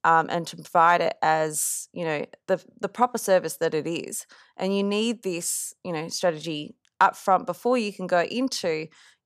um and to provide it as you know the the proper service that it is and you need this you know strategy up front before you can go into